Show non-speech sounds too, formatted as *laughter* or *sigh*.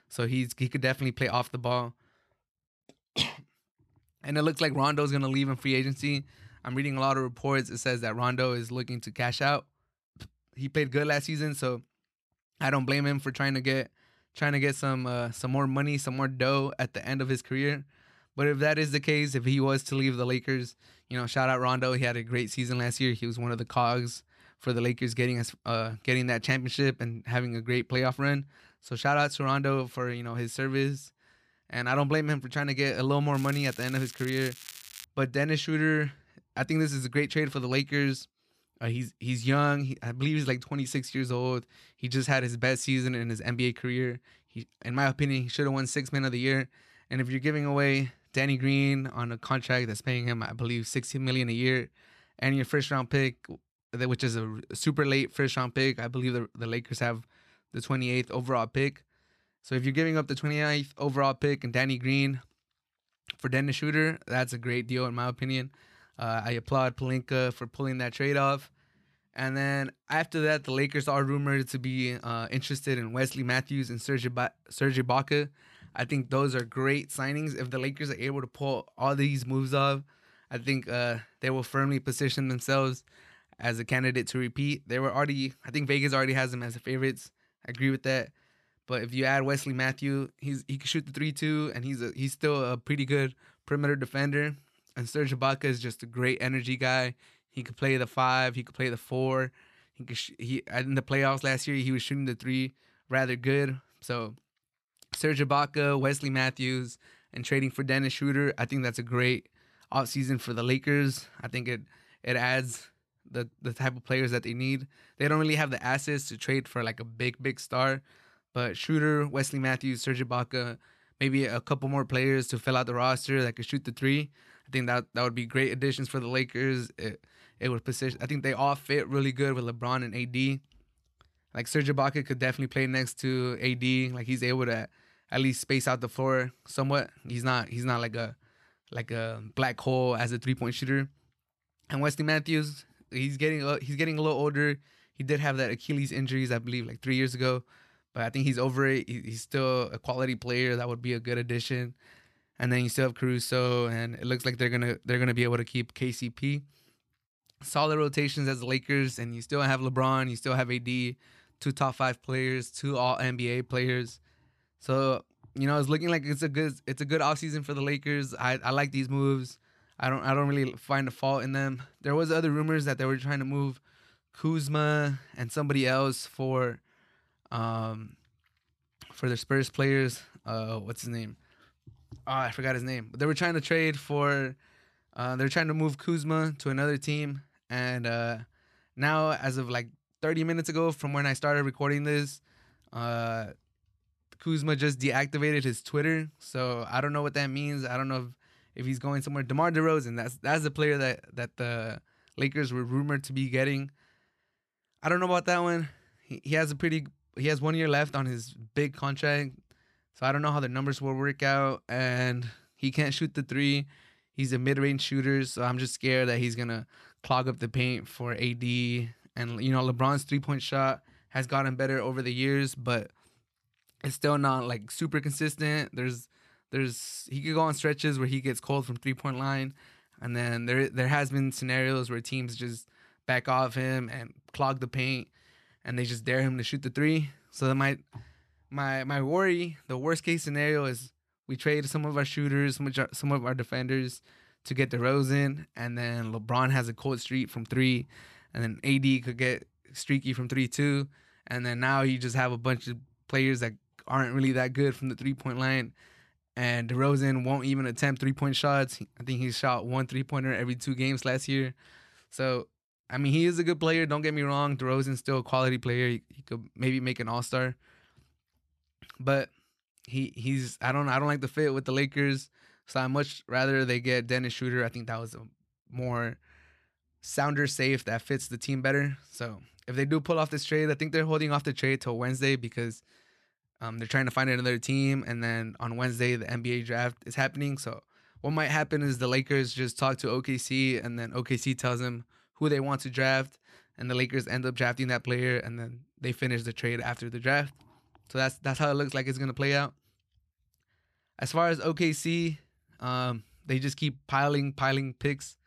so he's he could definitely play off the ball. *coughs* and it looks like Rondo's gonna leave in free agency. I'm reading a lot of reports. It says that Rondo is looking to cash out. He played good last season, so I don't blame him for trying to get trying to get some uh, some more money some more dough at the end of his career. But if that is the case if he was to leave the Lakers, you know, shout out Rondo, he had a great season last year. He was one of the cogs for the Lakers getting us uh, getting that championship and having a great playoff run. So shout out to Rondo for, you know, his service. And I don't blame him for trying to get a little more money at the end of his career. But Dennis Schroeder, I think this is a great trade for the Lakers. Uh, he's he's young. He, I believe he's like 26 years old. He just had his best season in his NBA career. He, in my opinion, he should have won six men of the year. And if you're giving away Danny Green on a contract that's paying him, I believe, $60 million a year and your first round pick, which is a, r- a super late first round pick, I believe the, the Lakers have the 28th overall pick. So if you're giving up the 29th overall pick and Danny Green for Dennis Shooter, that's a great deal, in my opinion. Uh, I applaud Palinka for pulling that trade off. And then after that, the Lakers are rumored to be uh, interested in Wesley Matthews and Sergei Baca. I think those are great signings. If the Lakers are able to pull all these moves off, I think uh, they will firmly position themselves as a candidate to repeat. They were already, I think Vegas already has them as a favorites. I agree with that. But if you add Wesley Matthews, he can shoot the 3 2, and he's, a, he's still a pretty good perimeter defender. And Serge Ibaka is just a great energy guy. He could play the five. He could play the four. He could sh- he. In the playoffs last year, he was shooting the three rather good. So Serge Ibaka, Wesley Matthews, and trading for Dennis Schroeder, I think that's a great offseason for the Lakers. I think it it adds the, the type of players that they need. They don't really have the assets to trade for like a big, big star. But Schroeder, Wesley Matthews, Serge Ibaka – Maybe a couple more players to fill out the roster that could shoot the three. I think that that would be great additions for the Lakers. It, it would position. I think they all fit really good with LeBron and AD. Like Serge Ibaka could definitely play next to AD. Like he's able to at least space out the floor somewhat. He's not he's not like a like a black hole as a three point shooter. And Wesley Matthews, he's getting he's getting a little older. He did have that Achilles injuries I believe like three years ago but I think he's over it. He's still a quality player. That would be a good addition. And then you still have Caruso and it looks like they're going to they're going to be able to keep KCP. Solid rotations as the Lakers and you still have LeBron, you still have AD, two top 5 players, two all NBA players. So, you know, it's looking like it's a good it's a good offseason for the Lakers. I I like these moves. I don't I don't really find a fault in them. There was other rumors that they were trying to move Kuzma and somebody else for um for the Spurs players, uh what's his name? Oh, I forgot his name. But they were trying to trade for uh, they're trying to move Kuzma to another team and uh, now as of like 30 minutes ago from when I started recording this, uh Kuzma just deactivated his Twitter. So I don't know what that means. I don't know if, if he's going somewhere. DeMar DeRozan, that's that's the player that that the Lakers were rumored to be getting. I don't know about that one. He, he has a pretty he has one year left on his big contract. So I don't know how the numbers will work out and he can't shoot the 3. He's a mid-range shooter. So I'm just scared that he's going to clog up the paint for AD and you know LeBron's three-point shot has gotten better over the years, but it's still not like super consistent. There's there's he could go on stretches where he gets cold from three-point line and then there there has been scenarios where teams just back off him and clog the paint and they just dare him to shoot the three. So my my, my worry, the worst-case scenario is we trade some of our shooters, some of our defenders to get DeRozan, and then LeBron has a cold streak from three, and then AD could get streaky from three two. and then now you just have a bunch of players that aren't really that good from the three-point line, and DeRozan won't even attempt three-point shots. I think he shot one three-pointer every two games last year. So... I mean, he is a good player. Don't get me wrong. is still a quality player. He, he could maybe make an all-star, but he—he's—I don't—I don't like the fit with the Lakers. So I much rather they get Dennis Shooter. I think that was a more sounder, safe that fits the team better. So if they do pull off this trade, I think they're holding off the trade till Wednesday because um, they're trying to find another team. And then on Wednesday, the NBA draft is happening. So what might happen is the Lakers just talk to OKC, and then OKC tells them. Who they want to draft, and the Lakers end up drafting that player, and then they finish the trade after the draft. So that's that's how it looks like it's gonna play out. As far as OKC, um, they just keep piling, piling picks.